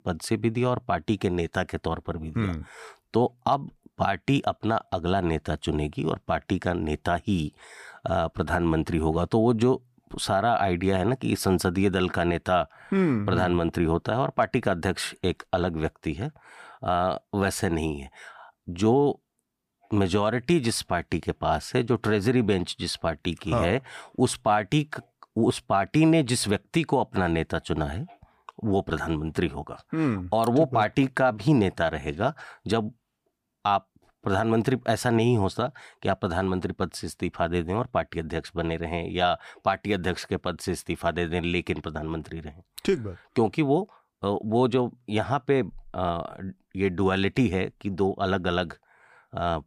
Johnson ने Boris है ना कि संसदीय दल का नेता प्रधानमंत्री होता है और पार्टी का अध्यक्ष एक अलग व्यक्ति है वैसे नहीं है जो मेजॉरिटी जिस पार्टी के पास है जो ट्रेजरी बेंच जिस पार्टी की है उस पार्टी उस पार्टी ने जिस व्यक्ति को अपना नेता चुना है वो प्रधानमंत्री होगा और वो पार्टी का भी नेता रहेगा जब आप प्रधानमंत्री ऐसा नहीं होता कि आप प्रधानमंत्री पद से इस्तीफा दे दें और पार्टी अध्यक्ष बने रहें या पार्टी अध्यक्ष के पद से इस्तीफा दे दें लेकिन प्रधानमंत्री रहें ठीक क्योंकि वो वो जो यहाँ पे ये डुअलिटी है कि दो अलग अलग